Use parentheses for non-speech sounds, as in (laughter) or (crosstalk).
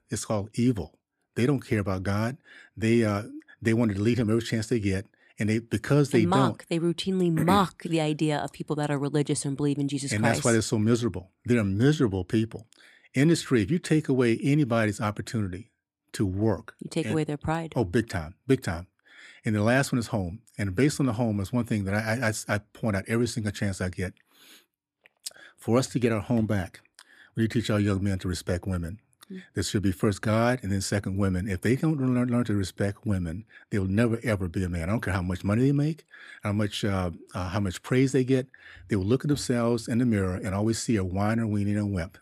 it's called evil. They don't care about God. They, uh, they want to delete Him every chance they get. And they, because they, they mock, don't, they routinely (clears throat) mock the idea of people that are religious and believe in Jesus and Christ. And that's why they're so miserable. They're miserable people. Industry, if you take away anybody's opportunity to work, you take and, away their pride. Oh, big time, big time. And the last one is home. And based on the home, is one thing that I, I, I point out every single chance I get. For us to get our home back, we teach our young men to respect women. This should be first God and then second women. If they don't learn, learn to respect women, they will never ever be a man. I don't care how much money they make, how much uh, uh, how much praise they get, they will look at themselves in the mirror and always see a whiner, weaning and wimp. Mm.